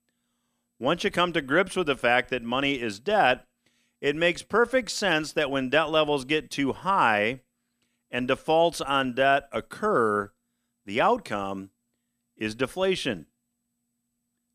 Once you come to grips with the fact that money is debt, it makes perfect sense that when debt levels get too high, and defaults on debt occur, the outcome is deflation.